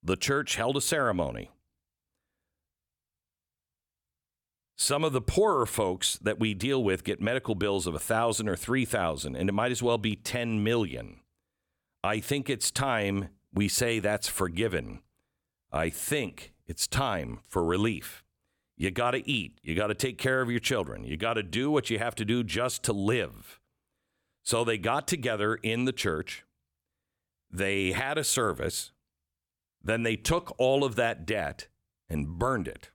the church held a ceremony. Some of the poorer folks that we deal with get medical bills of a thousand or three thousand, and it might as well be ten million. I think it's time we say that's forgiven. I think it's time for relief. You got to eat. You got to take care of your children. You got to do what you have to do just to live. So they got together in the church. They had a service. Then they took all of that debt and burned it